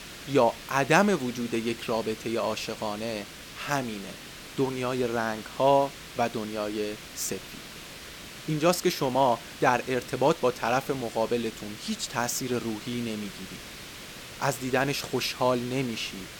یا عدم وجود یک رابطه عاشقانه همینه دنیای رنگ ها و دنیای سفید اینجاست که شما در ارتباط با طرف مقابلتون هیچ تاثیر روحی نمیگیرید از دیدنش خوشحال نمیشید